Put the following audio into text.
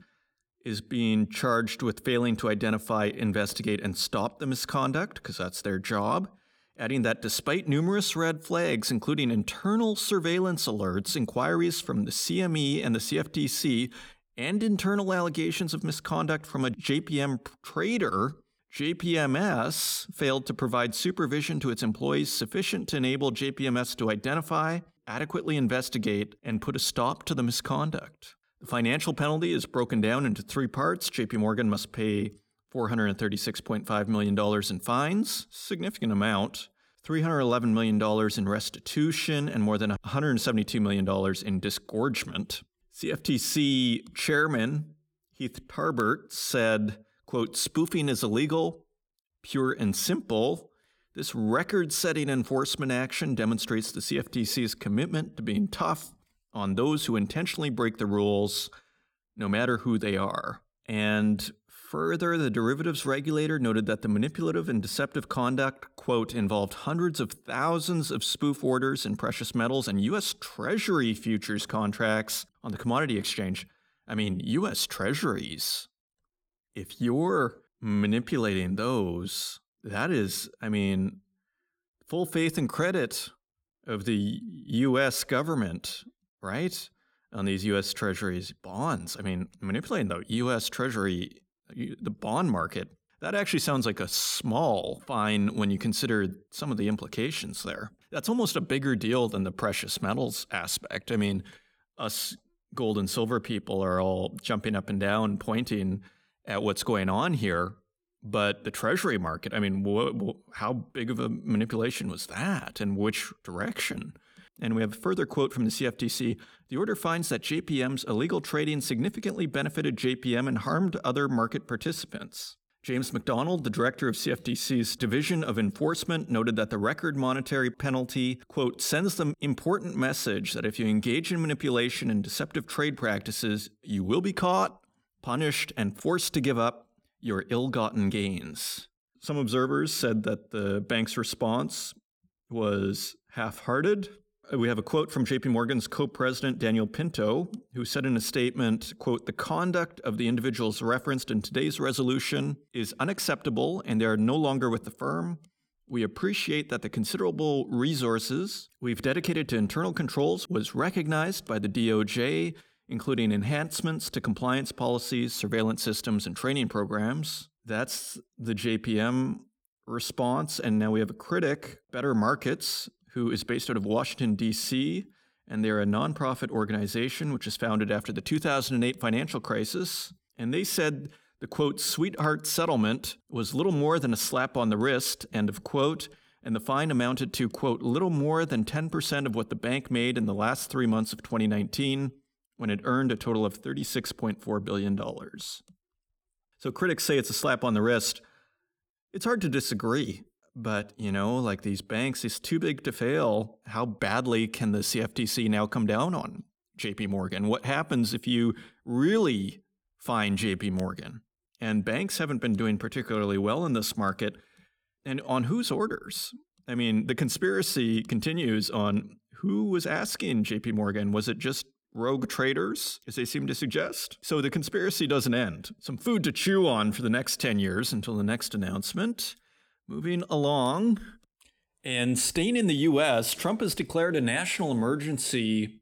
is being charged with failing to identify investigate and stop the misconduct because that's their job adding that despite numerous red flags including internal surveillance alerts inquiries from the CME and the CFTC and internal allegations of misconduct from a jpm trader jpms failed to provide supervision to its employees sufficient to enable jpms to identify adequately investigate and put a stop to the misconduct the financial penalty is broken down into three parts jpmorgan must pay $436.5 million in fines significant amount $311 million in restitution and more than $172 million in disgorgement CFTC chairman Heath Tarbert said, quote, spoofing is illegal, pure and simple. This record setting enforcement action demonstrates the CFTC's commitment to being tough on those who intentionally break the rules, no matter who they are. And Further, the derivatives regulator noted that the manipulative and deceptive conduct, quote, involved hundreds of thousands of spoof orders in precious metals and U.S. Treasury futures contracts on the commodity exchange. I mean, U.S. Treasuries, if you're manipulating those, that is, I mean, full faith and credit of the U.S. government, right? On these U.S. Treasuries bonds. I mean, manipulating the U.S. Treasury. You, the bond market, that actually sounds like a small fine when you consider some of the implications there. That's almost a bigger deal than the precious metals aspect. I mean, us gold and silver people are all jumping up and down, pointing at what's going on here. But the treasury market, I mean, wh- wh- how big of a manipulation was that and which direction? And we have a further quote from the CFTC. The order finds that JPM's illegal trading significantly benefited JPM and harmed other market participants. James McDonald, the director of CFTC's Division of Enforcement, noted that the record monetary penalty, quote, sends them important message that if you engage in manipulation and deceptive trade practices, you will be caught, punished, and forced to give up your ill-gotten gains. Some observers said that the bank's response was half-hearted we have a quote from J.P. Morgan's co-president Daniel Pinto who said in a statement quote the conduct of the individuals referenced in today's resolution is unacceptable and they are no longer with the firm we appreciate that the considerable resources we've dedicated to internal controls was recognized by the DOJ including enhancements to compliance policies surveillance systems and training programs that's the JPM response and now we have a critic Better Markets who is based out of Washington, D.C., and they're a nonprofit organization which was founded after the 2008 financial crisis. And they said the quote, sweetheart settlement was little more than a slap on the wrist, end of quote, and the fine amounted to quote, little more than 10% of what the bank made in the last three months of 2019 when it earned a total of $36.4 billion. So critics say it's a slap on the wrist. It's hard to disagree. But you know, like these banks, is too big to fail. How badly can the CFTC now come down on JP. Morgan? What happens if you really find JP. Morgan? And banks haven't been doing particularly well in this market, and on whose orders? I mean, the conspiracy continues on who was asking JP. Morgan. Was it just rogue traders, as they seem to suggest? So the conspiracy doesn't end. Some food to chew on for the next 10 years until the next announcement moving along and staying in the us trump has declared a national emergency